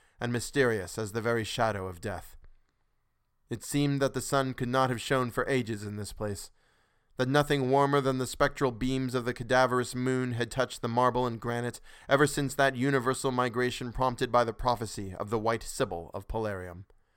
and mysterious as the very shadow of death. It seemed that the sun could not have shone for ages in this place, that nothing warmer than the spectral beams of the cadaverous moon had touched the marble and granite ever since that universal migration prompted by the prophecy of the White Sibyl of Polarium.